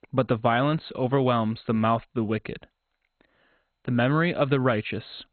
but the violence overwhelms the mouth of the wicked the memory of the righteous